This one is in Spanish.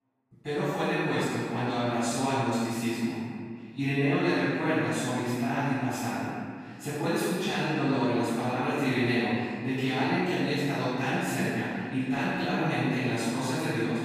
pero fue depuesto cuando abrazó al gnosticismo. Ireneo le recuerda su amistad y pasado, se puede escuchar el dolor en las palabras de Ireneo de que alguien que había estado tan cerca y tan claramente en las cosas de Dios